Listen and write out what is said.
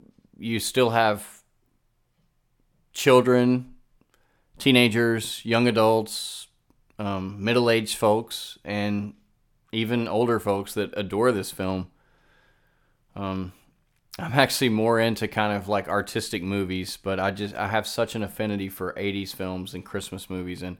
you still have children, teenagers, young adults, um, middle-aged folks and even older folks that adore this film um i'm actually more into kind of like artistic movies but i just i have such an affinity for 80s films and christmas movies and